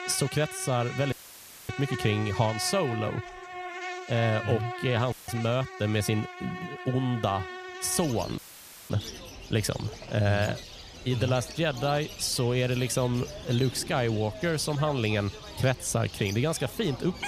så kretsar väldigt mycket kring Hans Solo uh, mm. och hans möte med sin onda son. Liksom. Uh, mm. I mm. The Last Jedi så är det liksom Luke Skywalker som handlingen kretsar kring. Det är ganska fint